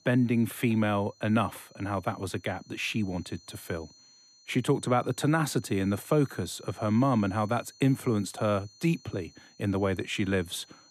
bending female enough and how that was a gap that she wanted to fill. She talked about the tenacity and the focus of her mum and how that's influenced her deeply in the way that she lives